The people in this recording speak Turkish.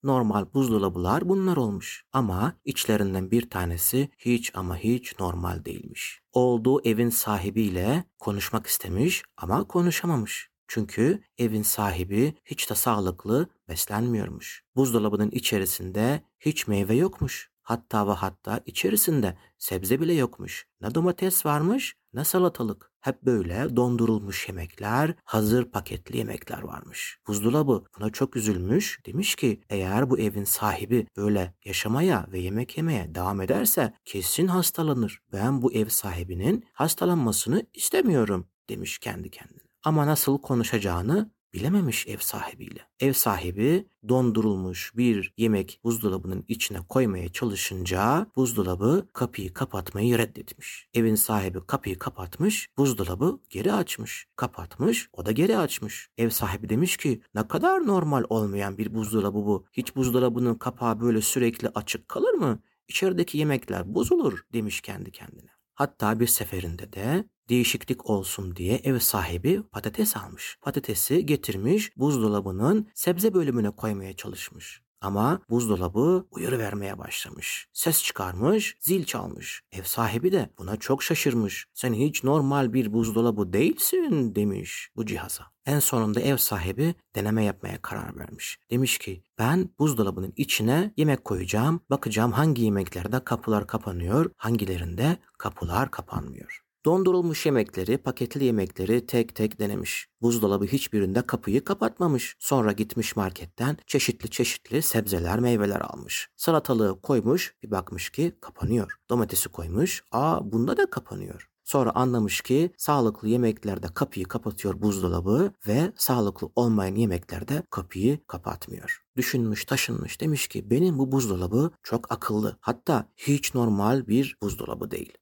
normal buzdolabılar bunlar olmuş. Ama içlerinden bir tanesi hiç ama hiç normal değilmiş. Olduğu evin sahibiyle konuşmak istemiş ama konuşamamış. Çünkü evin sahibi hiç de sağlıklı beslenmiyormuş. Buzdolabının içerisinde hiç meyve yokmuş. Hatta ve hatta içerisinde sebze bile yokmuş. Ne domates varmış ne salatalık. Hep böyle dondurulmuş yemekler, hazır paketli yemekler varmış. Buzdolabı buna çok üzülmüş. Demiş ki eğer bu evin sahibi böyle yaşamaya ve yemek yemeye devam ederse kesin hastalanır. Ben bu ev sahibinin hastalanmasını istemiyorum demiş kendi kendine ama nasıl konuşacağını bilememiş ev sahibiyle. Ev sahibi dondurulmuş bir yemek buzdolabının içine koymaya çalışınca buzdolabı kapıyı kapatmayı reddetmiş. Evin sahibi kapıyı kapatmış, buzdolabı geri açmış. Kapatmış, o da geri açmış. Ev sahibi demiş ki ne kadar normal olmayan bir buzdolabı bu. Hiç buzdolabının kapağı böyle sürekli açık kalır mı? İçerideki yemekler bozulur demiş kendi kendine. Hatta bir seferinde de "Değişiklik olsun" diye ev sahibi patates almış. Patatesi getirmiş buzdolabının sebze bölümüne koymaya çalışmış. Ama buzdolabı uyarı vermeye başlamış. Ses çıkarmış, zil çalmış. Ev sahibi de buna çok şaşırmış. "Sen hiç normal bir buzdolabı değilsin." demiş bu cihaza. En sonunda ev sahibi deneme yapmaya karar vermiş. "Demiş ki, ben buzdolabının içine yemek koyacağım, bakacağım hangi yemeklerde kapılar kapanıyor, hangilerinde kapılar kapanmıyor." Dondurulmuş yemekleri, paketli yemekleri tek tek denemiş. Buzdolabı hiçbirinde kapıyı kapatmamış. Sonra gitmiş marketten çeşitli çeşitli sebzeler, meyveler almış. Salatalığı koymuş, bir bakmış ki kapanıyor. Domatesi koymuş. Aa bunda da kapanıyor. Sonra anlamış ki sağlıklı yemeklerde kapıyı kapatıyor buzdolabı ve sağlıklı olmayan yemeklerde kapıyı kapatmıyor. Düşünmüş, taşınmış demiş ki benim bu buzdolabı çok akıllı. Hatta hiç normal bir buzdolabı değil.